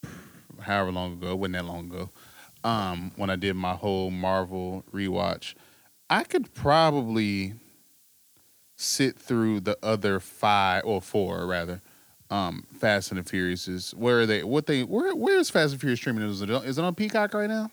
however long ago it wasn't that long ago um, when i did my whole marvel rewatch i could probably sit through the other five or four rather um, fast and furious where are they what they Where where is fast and furious streaming is it on, is it on peacock right now